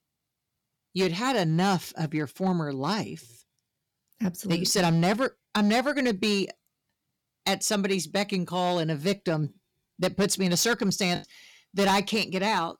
you'd had enough of your former life. Absolutely. That you said, I'm never I'm never gonna be at somebody's beck and call and a victim that puts me in a circumstance that I can't get out.